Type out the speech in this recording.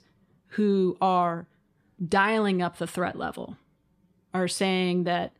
who are dialing up the threat level, are saying that